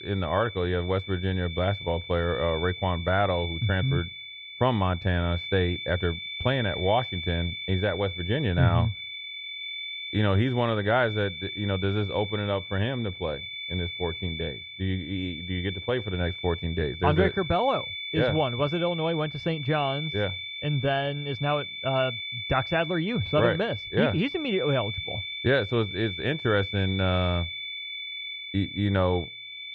in the article, you have West Virginia basketball player uh, Raquan Battle, who transferred mm-hmm. from Montana State after playing at Washington. He's at West Virginia now. Mm-hmm. You know, he's one of the guys that, you know, does this open it up for him to play? In this 14 days. Do you, you do you get to play for the next fourteen days? There's Andre Curbelo is yeah. one. Was it Illinois, went to St. John's. Yeah. And then is now at uh Doc Sadler U, Southern right. Miss. Yeah. He, he's immediately eligible. Yeah, so it's, it's interesting uh you, you know